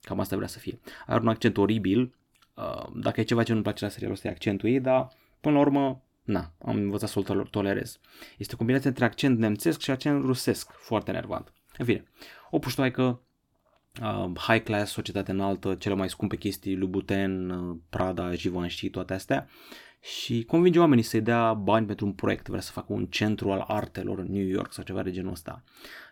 Cam asta vrea să fie. Are un accent oribil. Uh, dacă e ceva ce nu-mi place la serialul ăsta, e accentul ei, dar până la urmă, na, am învățat să-l tolerez. Este o combinație între accent nemțesc și accent rusesc. Foarte nervant. În fine, o puștoaică high class, societate înaltă, cele mai scumpe chestii, Lubuten, Prada, Prada, Givenchy, toate astea și convinge oamenii să-i dea bani pentru un proiect, vrea să facă un centru al artelor în New York sau ceva de genul ăsta.